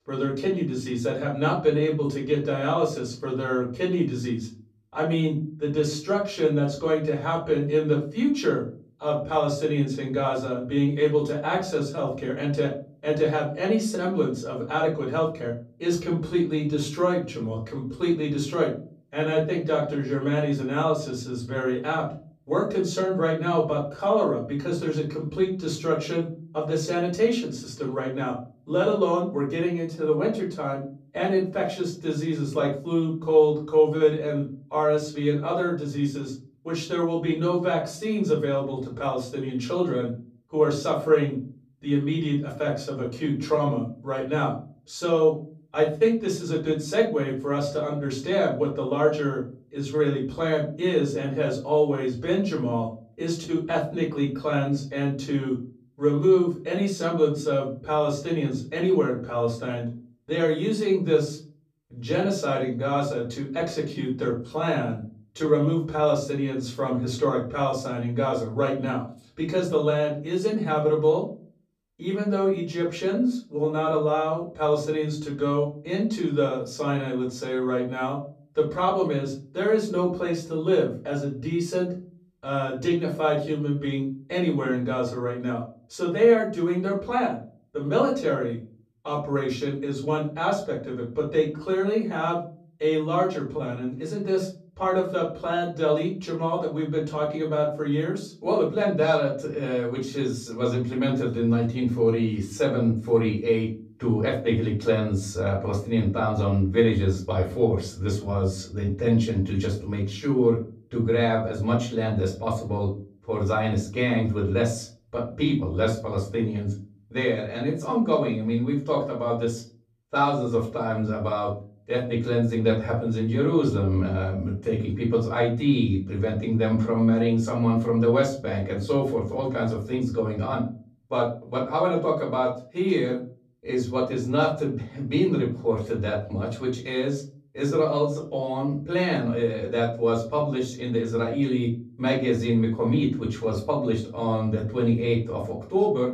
for their kidney disease that have not been able to get dialysis for their kidney disease. I mean, the destruction that's going to happen in the future of Palestinians in Gaza being able to access health care and to, and to have any semblance of adequate health care is completely destroyed, Jamal, completely destroyed. And I think Dr. Germati's analysis is very apt. We're concerned right now about cholera because there's a complete destruction of the sanitation system right now, let alone we're getting into the wintertime and infectious diseases like flu, cold, COVID, and RSV and other diseases, which there will be no vaccines available to Palestinian children who are suffering the immediate effects of acute trauma right now. So I think this is a good segue for us to understand what the larger Israeli plan is and has always been Jamal, is to ethnically cleanse and to remove any semblance of Palestinians anywhere in Palestine. They are using this genocide in Gaza to execute their plan to remove Palestinians from historic Palestine and Gaza right now because the land is inhabitable. Even though Egyptians will not allow Palestinians to go into the Sinai, let's say, right now. The problem is, there is no place to live as a decent, uh, dignified human being anywhere in Gaza right now. So they are doing their plan. The military operation is one aspect of it, but they clearly have a larger plan. And isn't this part of the Plan Dalit, Jamal, that we've been talking about for years? Well, the Plan Dalit, uh, which is, was implemented in 1947 48 to ethnically cleanse uh, Palestinian towns and villages by force this was the intention to just to make sure to grab as much land as possible for Zionist gangs with less pa- people less Palestinians there and it's ongoing i mean we've talked about this thousands of times about ethnic cleansing that happens in Jerusalem um, taking people's id preventing them from marrying someone from the west bank and so forth all kinds of things going on but what i want to talk about here is what is not being reported that much, which is Israel's own plan uh, that was published in the Israeli magazine Mikomit, which was published on the 28th of October,